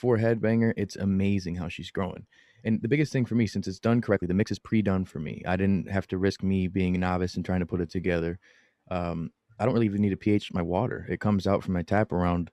headbanger it's amazing how she's growing and the biggest thing for me since it's done correctly the mix is pre-done for me i didn't have to risk me being a novice and trying to put it together um, i don't really even need a ph my water it comes out from my tap around